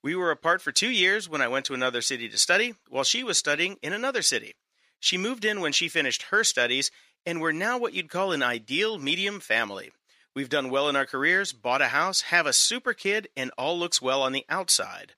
We were apart for two years when I went to another city to study, while she was studying in another city. She moved in when she finished her studies. And we're now what you'd call an ideal medium family. We've done well in our careers, bought a house, have a super kid, and all looks well on the outside.